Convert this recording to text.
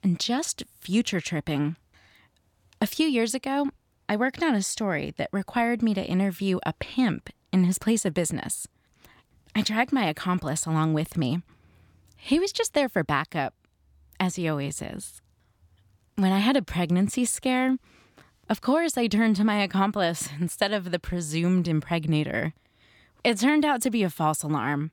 and just future tripping. A few years ago, I worked on a story that required me to interview a pimp in his place of business. I dragged my accomplice along with me. He was just there for backup, as he always is. When I had a pregnancy scare, of course I turned to my accomplice instead of the presumed impregnator. It turned out to be a false alarm.